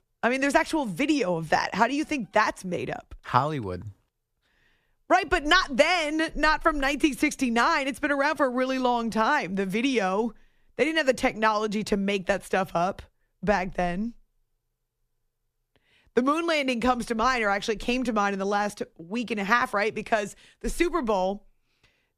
i mean there's actual video of that how do you think that's made up hollywood right but not then not from 1969 it's been around for a really long time the video they didn't have the technology to make that stuff up Back then, the moon landing comes to mind, or actually came to mind in the last week and a half, right? Because the Super Bowl,